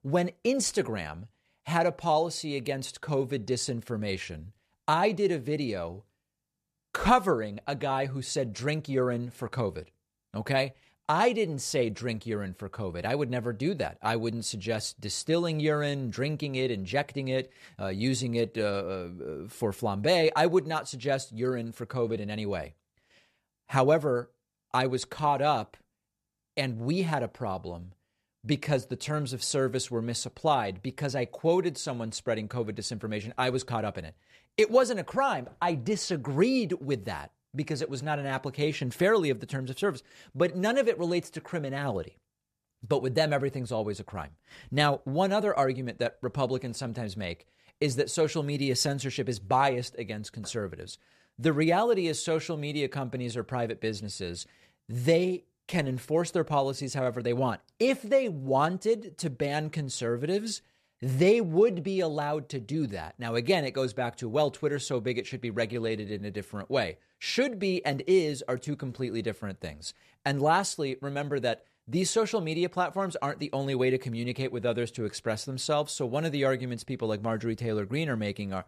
When Instagram had a policy against COVID disinformation, I did a video covering a guy who said, drink urine for COVID. Okay? I didn't say drink urine for COVID. I would never do that. I wouldn't suggest distilling urine, drinking it, injecting it, uh, using it uh, for flambe. I would not suggest urine for COVID in any way. However, I was caught up and we had a problem. Because the terms of service were misapplied, because I quoted someone spreading COVID disinformation, I was caught up in it. It wasn't a crime. I disagreed with that because it was not an application fairly of the terms of service. But none of it relates to criminality. But with them, everything's always a crime. Now, one other argument that Republicans sometimes make is that social media censorship is biased against conservatives. The reality is, social media companies or private businesses, they can enforce their policies however they want. If they wanted to ban conservatives, they would be allowed to do that. Now again, it goes back to well, Twitter's so big it should be regulated in a different way. Should be and is are two completely different things. And lastly, remember that these social media platforms aren't the only way to communicate with others to express themselves. So one of the arguments people like Marjorie Taylor Greene are making are